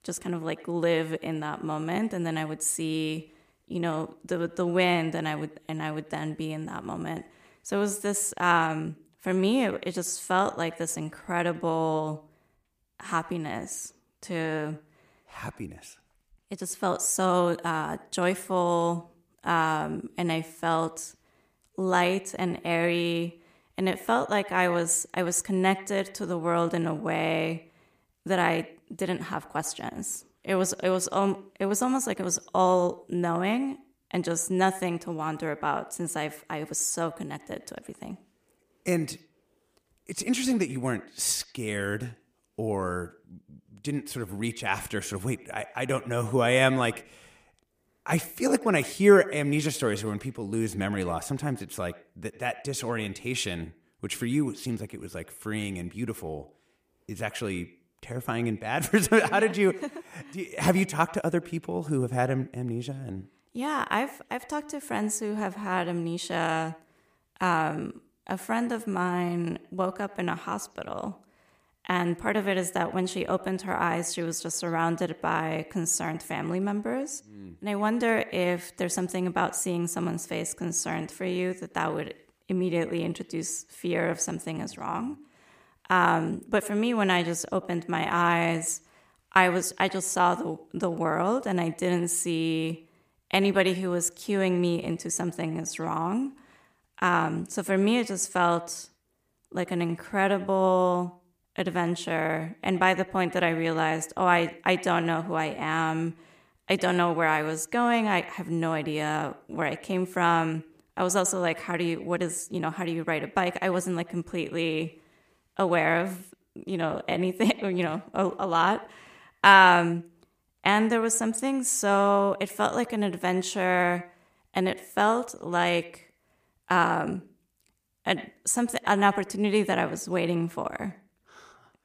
just kind of like live in that moment. And then I would see, you know, the the wind, and I would and I would then be in that moment. So it was this um, for me. It, it just felt like this incredible happiness. To happiness, it just felt so uh, joyful, um, and I felt light and airy. And it felt like I was I was connected to the world in a way that I didn't have questions. It was it was um, it was almost like it was all knowing and just nothing to wander about. Since i I was so connected to everything, and it's interesting that you weren't scared or didn't sort of reach after sort of wait. I I don't know who I am like. I feel like when I hear amnesia stories or when people lose memory loss, sometimes it's like th- that disorientation, which for you seems like it was like freeing and beautiful, is actually terrifying and bad. For some- how yeah. did you, do you have you talked to other people who have had am- amnesia? And yeah, i've I've talked to friends who have had amnesia. Um, a friend of mine woke up in a hospital. And part of it is that when she opened her eyes, she was just surrounded by concerned family members. Mm. And I wonder if there is something about seeing someone's face concerned for you that that would immediately introduce fear of something is wrong. Um, but for me, when I just opened my eyes, I was I just saw the the world, and I didn't see anybody who was cueing me into something is wrong. Um, so for me, it just felt like an incredible adventure and by the point that i realized oh i i don't know who i am i don't know where i was going i have no idea where i came from i was also like how do you what is you know how do you ride a bike i wasn't like completely aware of you know anything you know a, a lot um and there was something so it felt like an adventure and it felt like um a, something an opportunity that i was waiting for